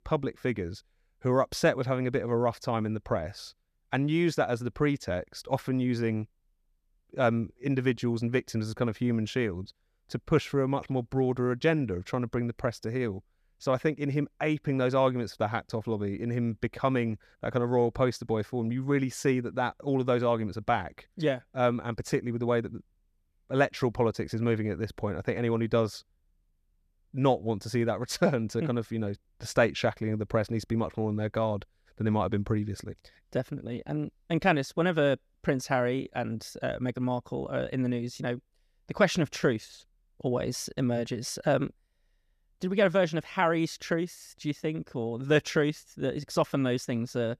public figures who are upset with having a bit of a rough time in the press and use that as the pretext, often using um, individuals and victims as kind of human shields to push for a much more broader agenda of trying to bring the press to heel. So I think in him aping those arguments for the hacked-off lobby, in him becoming that kind of royal poster boy for him, you really see that, that all of those arguments are back. Yeah. Um, and particularly with the way that the electoral politics is moving at this point. I think anyone who does not want to see that return to kind of, you know, the state shackling of the press needs to be much more on their guard than they might have been previously. Definitely. And, and Candice, whenever Prince Harry and uh, Meghan Markle are in the news, you know, the question of truth always emerges um, did we get a version of harry's truth do you think or the truth because often those things are,